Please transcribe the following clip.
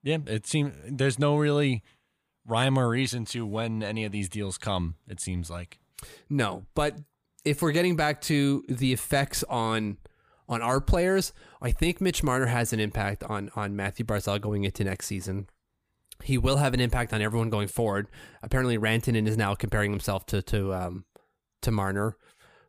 Yeah. It seems there's no really rhyme or reason to when any of these deals come, it seems like. No. But if we're getting back to the effects on. On our players, I think Mitch Marner has an impact on, on Matthew Barzell going into next season. He will have an impact on everyone going forward. Apparently, Rantanen is now comparing himself to to um, to Marner,